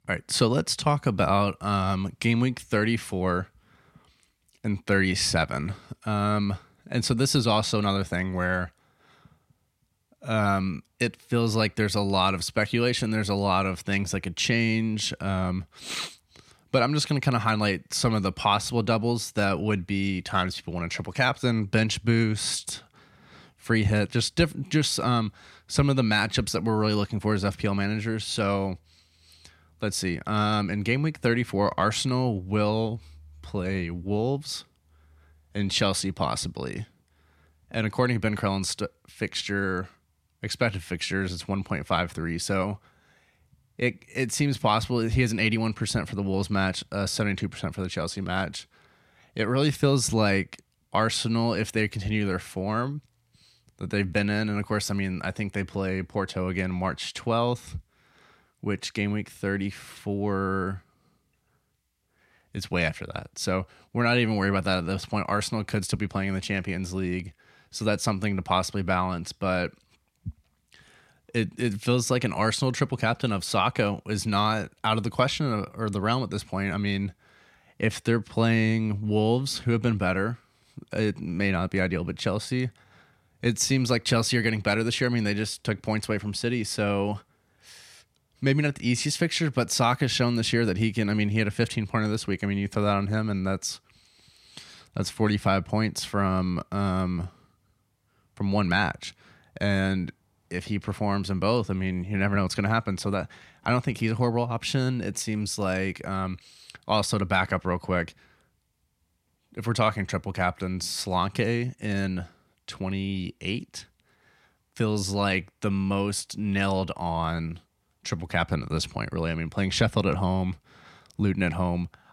All right, so let's talk about um, game week thirty-four and thirty-seven. Um, and so this is also another thing where um, it feels like there's a lot of speculation. There's a lot of things that could change, um, but I'm just going to kind of highlight some of the possible doubles that would be times people want a triple captain, bench boost, free hit, just different, just um, some of the matchups that we're really looking for as FPL managers. So. Let's see. Um, in game week thirty four, Arsenal will play Wolves and Chelsea possibly. And according to Ben Crelan's fixture expected fixtures, it's one point five three. So it it seems possible he has an eighty one percent for the Wolves match, seventy two percent for the Chelsea match. It really feels like Arsenal if they continue their form that they've been in. And of course, I mean, I think they play Porto again March twelfth which game week 34 is way after that. So we're not even worried about that at this point. Arsenal could still be playing in the Champions League. So that's something to possibly balance. But it, it feels like an Arsenal triple captain of Saka is not out of the question or the realm at this point. I mean, if they're playing Wolves, who have been better, it may not be ideal, but Chelsea, it seems like Chelsea are getting better this year. I mean, they just took points away from City, so... Maybe not the easiest fixture, but Saka's shown this year that he can. I mean, he had a fifteen-pointer this week. I mean, you throw that on him, and that's that's forty-five points from um, from one match. And if he performs in both, I mean, you never know what's going to happen. So that I don't think he's a horrible option. It seems like um, also to back up real quick, if we're talking triple captains, Slanke in twenty-eight, feels like the most nailed on. Triple captain at this point, really. I mean, playing Sheffield at home, Luton at home.